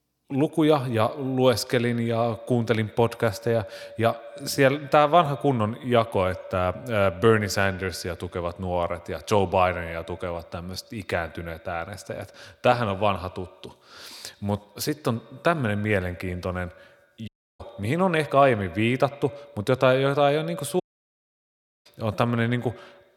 lukuja ja lueskelin ja kuuntelin podcasteja ja siellä tämä vanha kunnon jako, että Bernie Sandersia tukevat nuoret ja Joe Bidenia tukevat tämmöiset ikääntyneet äänestäjät, tähän on vanha tuttu, mutta sitten on tämmöinen mielenkiintoinen mihin on ehkä aiemmin viitattu, mutta jotain, ei ole niinku suoraan on tämmöinen niinku